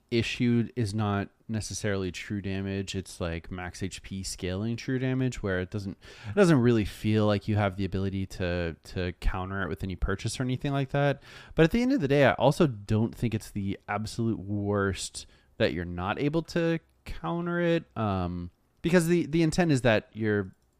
issue is not necessarily true damage it's like max hp scaling true damage where it doesn't it doesn't really feel like you have the ability to to counter it with any purchase or anything like that but at the end of the day i also don't think it's the absolute worst that you're not able to counter it um because the the intent is that you're